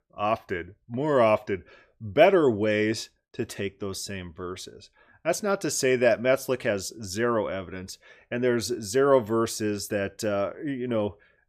often, more often, better ways to take those same verses. That's not to say that Metzlick has zero evidence and there's zero verses that, uh, you know,